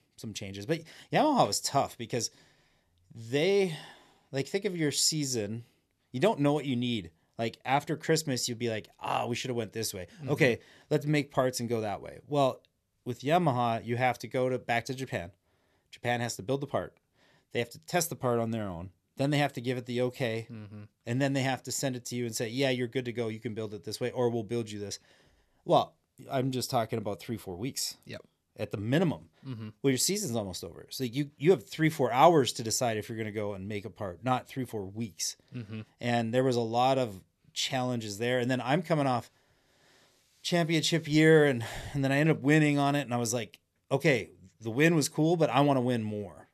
some changes. But Yamaha was tough because they like think of your season. You don't know what you need. Like after Christmas, you'd be like, ah, oh, we should have went this way. Mm-hmm. Okay, let's make parts and go that way. Well, with Yamaha, you have to go to back to Japan. Japan has to build the part. They have to test the part on their own. Then they have to give it the okay, mm-hmm. and then they have to send it to you and say, yeah, you're good to go. You can build it this way, or we'll build you this. Well. I'm just talking about three four weeks. Yep. At the minimum, mm-hmm. well, your season's almost over, so you you have three four hours to decide if you're going to go and make a part, not three four weeks. Mm-hmm. And there was a lot of challenges there. And then I'm coming off championship year, and and then I ended up winning on it. And I was like, okay, the win was cool, but I want to win more.